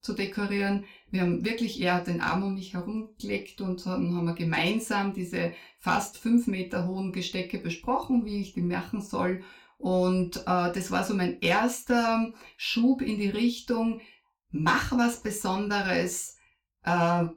zu dekorieren. Wir haben wirklich, eher hat den Arm um mich herumgelegt und dann haben wir gemeinsam diese fast fünf Meter hohen Gestecke besprochen, wie ich die machen soll. Und äh, das war so mein erster Schub in die Richtung, mach was Besonderes, äh,